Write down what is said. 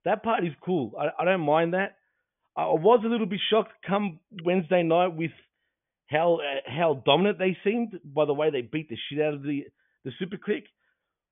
That part is cool. I, I don't mind that. I was a little bit shocked come Wednesday night with how how dominant they seemed by the way they beat the shit out of the, the super click.